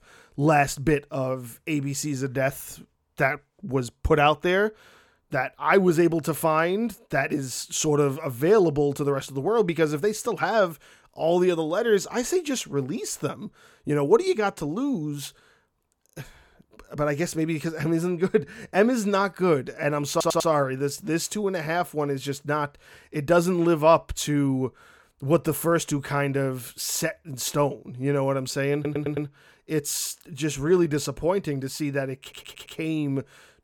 last bit of ABC's A Death that was put out there that i was able to find that is sort of available to the rest of the world because if they still have all the other letters i say just release them you know what do you got to lose but i guess maybe because m isn't good m is not good and i'm sorry this this two and a half one is just not it doesn't live up to what the first two kind of set in stone you know what i'm saying it's just really disappointing to see that it came